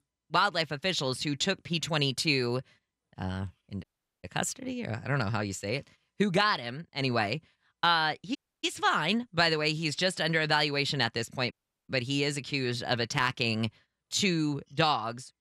wildlife officials who took P22 uh, into custody—I or I don't know how you say it—who got him anyway. Uh, he's fine, by the way. He's just under evaluation at this point, but he is accused of attacking two dogs